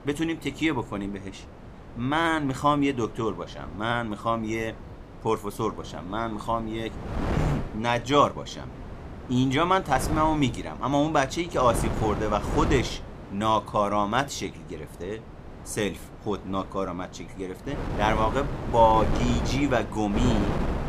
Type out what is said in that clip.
بتونیم تکیه بکنیم بهش من میخوام یه دکتر باشم من میخوام یه پروفسور باشم من میخوام یک نجار باشم اینجا من تصمیممو میگیرم اما اون بچه ای که آسیب خورده و خودش ناکارامد شکل گرفته سلف خود ناکارآمد شکل گرفته در واقع با گیجی و گمی